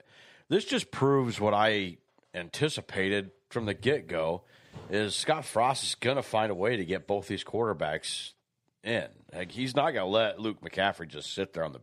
This just proves what I anticipated from the get go. Is Scott Frost is going to find a way to get both these quarterbacks in. Like, he's not going to let Luke McCaffrey just sit there on the